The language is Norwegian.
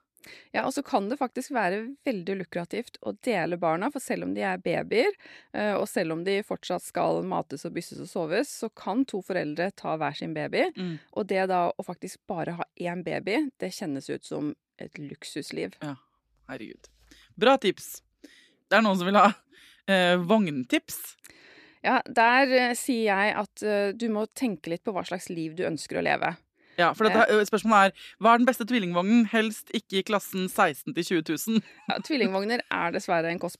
Ja, og så kan det faktisk være veldig lukrativt å dele barna, for selv om de er babyer, og selv om de fortsatt skal mates og bysses og soves, så kan to foreldre ta hver sin baby. Mm. Og det da å faktisk bare ha én baby, det kjennes ut som et luksusliv. Ja, herregud. Bra tips. Det er noen som vil ha vogntips. Ja, der sier jeg at du må tenke litt på hva slags liv du ønsker å leve. Ja, for det her, spørsmålet er, Hva er den beste tvillingvognen? Helst ikke i klassen 16 til 20 000. ja, tvillingvogner er dessverre en